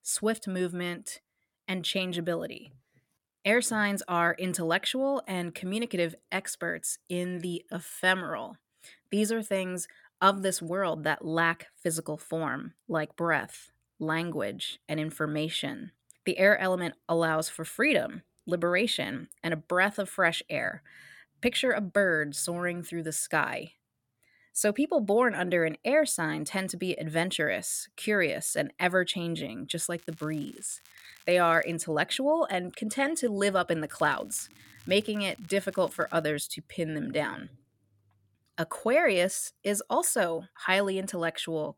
swift movement and changeability air signs are intellectual and communicative experts in the ephemeral these are things of this world that lack physical form like breath Language and information. The air element allows for freedom, liberation, and a breath of fresh air. Picture a bird soaring through the sky. So, people born under an air sign tend to be adventurous, curious, and ever changing, just like the breeze. They are intellectual and can tend to live up in the clouds, making it difficult for others to pin them down. Aquarius is also highly intellectual,